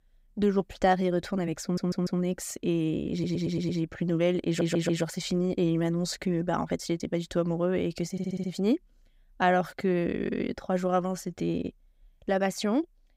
deux jours plus tard il retourne avec son ex et j'ai plus de nouvelles et genre c'est fini et il m'annonce que bah en fait il n'était pas du tout amoureux et que c'est fini alors que euh, trois jours avant c'était la passion.